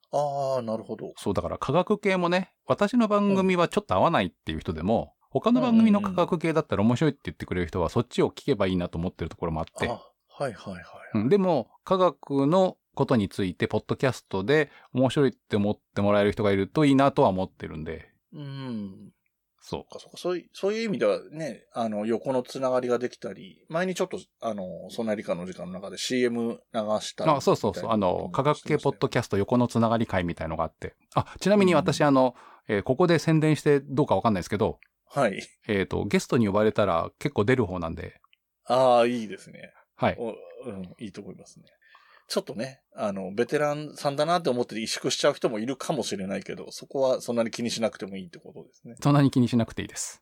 ああなるほどそうだから科学系もね私の番組はちょっと合わないっていう人でも他の番組の科学系だったら面白いって言ってくれる人は、うんうん、そっちを聞けばいいなと思ってるところもあってああはいはいはい、はいうん。でも、科学のことについて、ポッドキャストで面白いって思ってもらえる人がいるといいなとは思ってるんで。うんそう。そうかそうかそう。そういう意味ではね、あの、横のつながりができたり、前にちょっと、あの、そんな理科の時間の中で CM 流した,たあ、そうそうそう、ね。あの、科学系ポッドキャスト横のつながり会みたいなのがあって。あ、ちなみに私、あの、えー、ここで宣伝してどうかわかんないですけど。はい。えっ、ー、と、ゲストに呼ばれたら結構出る方なんで。ああ、いいですね。はいお、うん。いいと思いますね。ちょっとね、あの、ベテランさんだなって思って,て萎縮しちゃう人もいるかもしれないけど、そこはそんなに気にしなくてもいいってことですね。そんなに気にしなくていいです